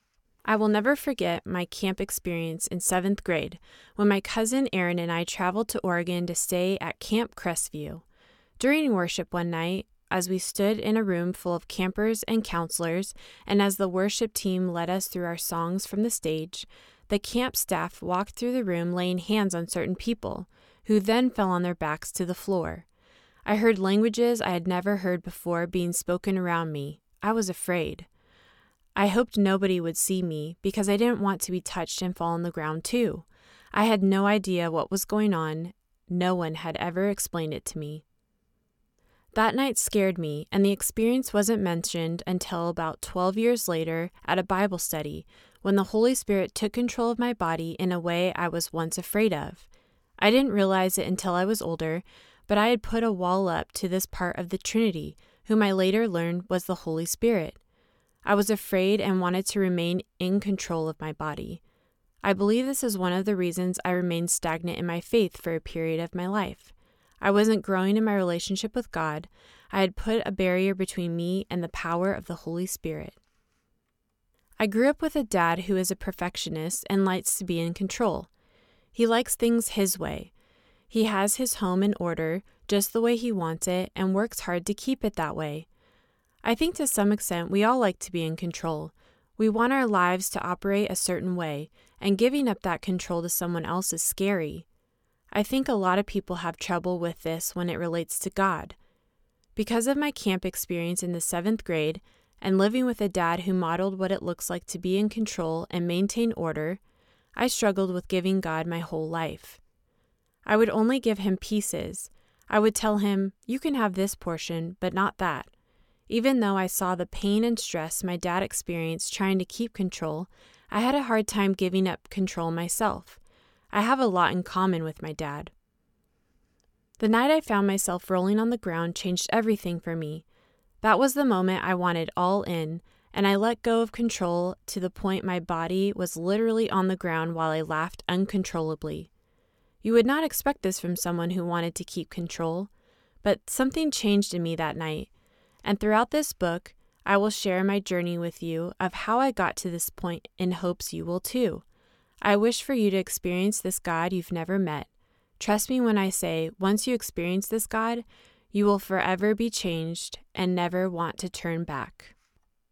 I will never forget my camp experience in seventh grade when my cousin Aaron and I traveled to Oregon to stay at Camp Crestview. During worship one night, as we stood in a room full of campers and counselors, and as the worship team led us through our songs from the stage, the camp staff walked through the room laying hands on certain people, who then fell on their backs to the floor. I heard languages I had never heard before being spoken around me. I was afraid. I hoped nobody would see me because I didn't want to be touched and fall on the ground, too. I had no idea what was going on, no one had ever explained it to me. That night scared me, and the experience wasn't mentioned until about 12 years later at a Bible study, when the Holy Spirit took control of my body in a way I was once afraid of. I didn't realize it until I was older, but I had put a wall up to this part of the Trinity, whom I later learned was the Holy Spirit. I was afraid and wanted to remain in control of my body. I believe this is one of the reasons I remained stagnant in my faith for a period of my life. I wasn't growing in my relationship with God. I had put a barrier between me and the power of the Holy Spirit. I grew up with a dad who is a perfectionist and likes to be in control. He likes things his way. He has his home in order, just the way he wants it, and works hard to keep it that way. I think to some extent we all like to be in control. We want our lives to operate a certain way, and giving up that control to someone else is scary. I think a lot of people have trouble with this when it relates to God. Because of my camp experience in the seventh grade and living with a dad who modeled what it looks like to be in control and maintain order, I struggled with giving God my whole life. I would only give him pieces. I would tell him, You can have this portion, but not that. Even though I saw the pain and stress my dad experienced trying to keep control, I had a hard time giving up control myself. I have a lot in common with my dad. The night I found myself rolling on the ground changed everything for me. That was the moment I wanted all in, and I let go of control to the point my body was literally on the ground while I laughed uncontrollably. You would not expect this from someone who wanted to keep control, but something changed in me that night. And throughout this book, I will share my journey with you of how I got to this point in hopes you will too. I wish for you to experience this God you've never met. Trust me when I say, once you experience this God, you will forever be changed and never want to turn back.